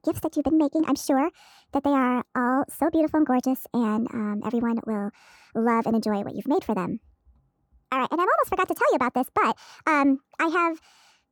gifts that you've been making. I'm sure that they are all so beautiful and gorgeous, and um, everyone will love and enjoy what you've made for them. All right. And I almost forgot to tell you about this, but um, I have